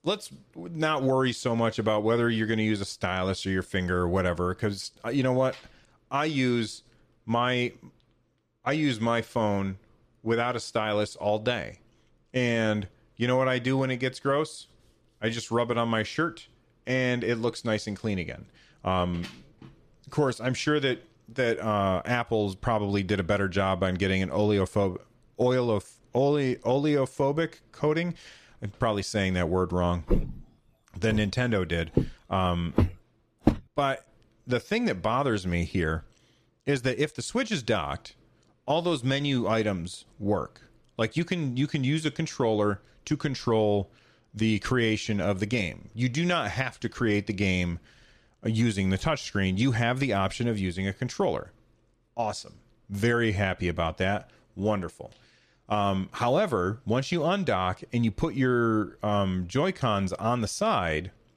let's not worry so much about whether you're going to use a stylus or your finger or whatever cuz you know what? I use my I use my phone without a stylus all day. And you know what I do when it gets gross? I just rub it on my shirt, and it looks nice and clean again. Um, of course, I'm sure that that uh, Apple's probably did a better job on getting an oleophob- oleof- ole- oleophobic coating. I'm probably saying that word wrong. Than Nintendo did, um, but the thing that bothers me here is that if the Switch is docked, all those menu items work. Like you can you can use a controller to control. The creation of the game. You do not have to create the game using the touchscreen. You have the option of using a controller. Awesome. Very happy about that. Wonderful. Um, however, once you undock and you put your um, Joy-Cons on the side,